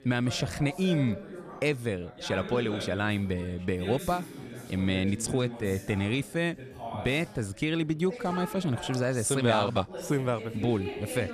מהמשכנעים ever של הפועל ירושלים באירופה, הם ניצחו את טנריפה, בתזכיר לי בדיוק כמה הפרש, אני חושב שזה היה איזה 24. 24, 24. 24 בול. יפה,